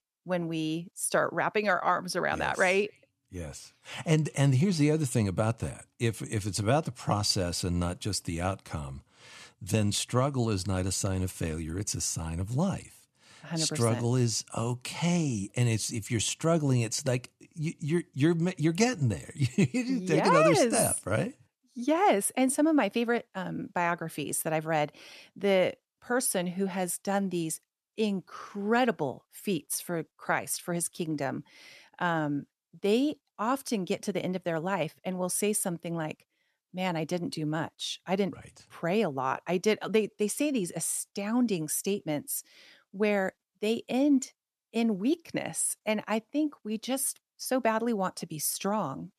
when we start wrapping our arms around yes. that, right? Yes, and and here's the other thing about that: if if it's about the process and not just the outcome, then struggle is not a sign of failure; it's a sign of life. 100%. Struggle is okay, and it's if you're struggling, it's like you, you're you're you're getting there. you take yes. another step, right? Yes, and some of my favorite um, biographies that I've read, the person who has done these incredible feats for Christ for His kingdom. Um, they often get to the end of their life and will say something like man i didn't do much i didn't right. pray a lot i did they, they say these astounding statements where they end in weakness and i think we just so badly want to be strong